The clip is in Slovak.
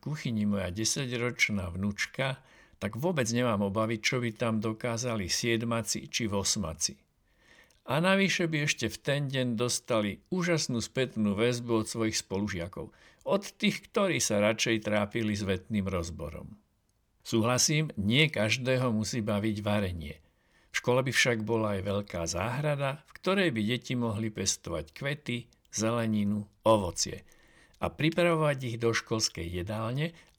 kuchyni moja 10-ročná vnúčka, tak vôbec nemám obavy, čo by tam dokázali siedmaci či osmaci. A navyše by ešte v ten deň dostali úžasnú spätnú väzbu od svojich spolužiakov, od tých, ktorí sa radšej trápili s vetným rozborom. Súhlasím, nie každého musí baviť varenie. V škole by však bola aj veľká záhrada, v ktorej by deti mohli pestovať kvety, zeleninu, ovocie – a pripravovať ich do školskej jedálne